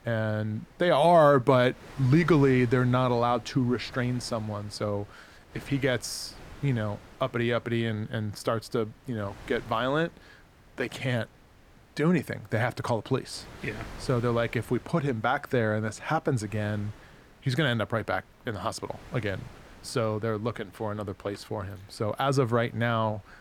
and they are but legally they're not allowed to restrain someone so if he gets you know uppity uppity and, and starts to you know get violent they can't do anything they have to call the police Yeah. so they're like if we put him back there and this happens again he's going to end up right back in the hospital again so they're looking for another place for him so as of right now